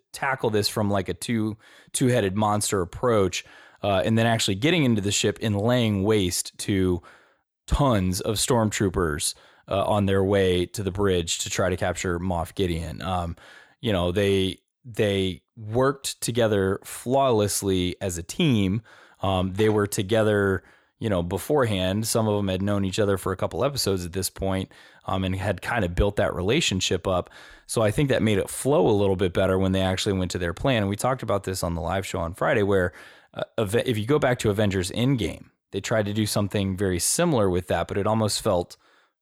tackle this from like a two two headed monster approach, uh, and then actually getting into the ship and laying waste to tons of stormtroopers uh, on their way to the bridge to try to capture Moff Gideon. Um, you know, they they worked together flawlessly as a team. Um, they were together. You know, beforehand, some of them had known each other for a couple episodes at this point um, and had kind of built that relationship up. So I think that made it flow a little bit better when they actually went to their plan. And we talked about this on the live show on Friday, where uh, if you go back to Avengers game, they tried to do something very similar with that, but it almost felt